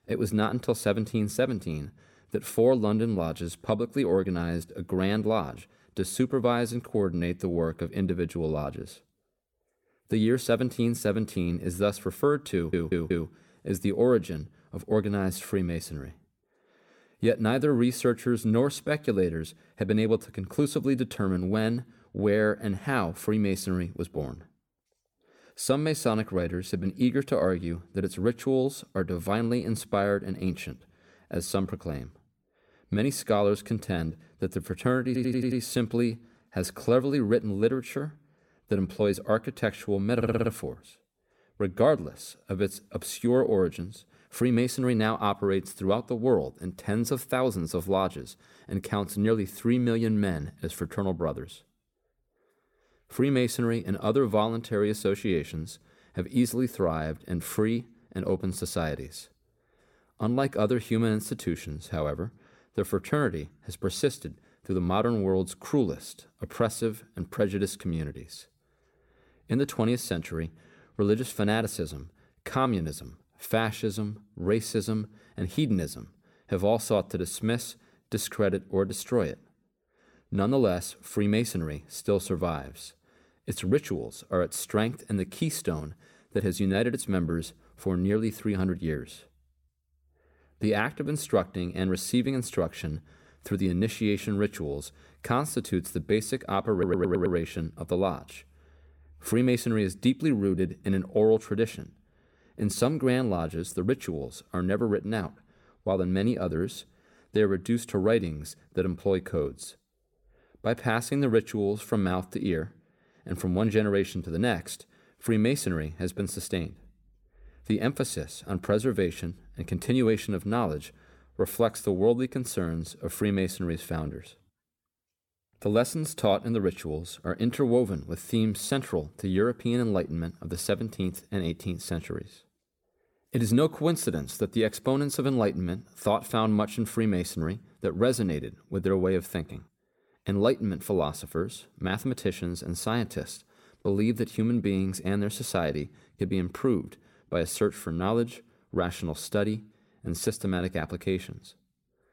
it was not until 1717 that four London lodges publicly organized a grand lodge. To supervise and coordinate the work of individual lodges. The year 1717 is thus referred to as the origin of organized Freemasonry. Yet neither researchers nor speculators have been able to conclusively determine when, where, and how Freemasonry was born. Some Masonic writers have been eager to argue that its rituals are divinely inspired and ancient, as some proclaim. Many scholars contend that the fraternity simply has cleverly written literature that employs architectural metaphors. Regardless of its obscure origins, Freemasonry now operates throughout the world in tens of thousands of lodges and counts nearly three million men as fraternal brothers. Freemasonry and other voluntary associations have easily thrived in free and open societies. Unlike other human institutions, however, the fraternity has persisted. Through the modern world's cruelest, oppressive, and prejudiced communities. In the twentieth century, religious fanaticism, communism, fascism, racism, and hedonism have all sought to dismiss, discredit, or destroy it. Nonetheless, Freemasonry still survives. Its rituals are its strength and the keystone that has united its members for nearly three hundred years. The act of instructing and receiving instruction. Through the initiation rituals, constitutes the basic operation of the lodge. Freemasonry is deeply rooted in an oral tradition. In some grand lodges, the rituals are never written out, while in many others, they are reduced to writings that employ codes. By passing the rituals from mouth to ear, and from one generation to the next, Freemasonry has been sustained. The emphasis on preservation and continuation of knowledge. Reflects the worldly concerns of Freemasonry's founders. The lessons taught in the rituals are interwoven with themes central to European Enlightenment of the 17th and 18th centuries. It is no coincidence that the exponents of Enlightenment thought found much in Freemasonry that resonated with their way of thinking. Enlightenment philosophers, mathematicians, and scientists believed that human beings and their society could be improved by a search for knowledge, rational study, and systematic applications.